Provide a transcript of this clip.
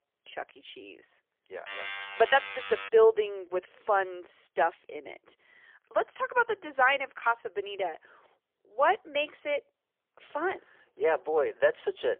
Chuck E. Cheese. Yeah, yeah. But that's just a building with fun stuff in it. Let's talk about the design of Casa Bonita what makes it fun yeah boy that's such an